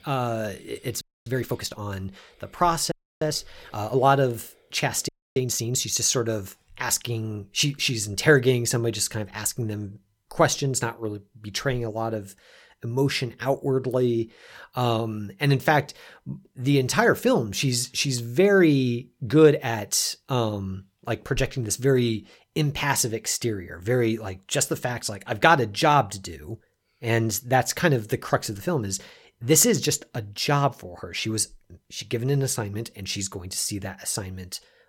uh, it's very focused on the process. Uh, a lot of chastain scenes she's just sort of asking she she's interrogating somebody just kind of asking them questions not really betraying a lot of emotion outwardly um and in fact the entire film she's she's very good at um like projecting this very impassive exterior very like just the facts like I've got a job to do and that's kind of the crux of the film is this is just a job for her. She was she given an assignment and she's going to see that assignment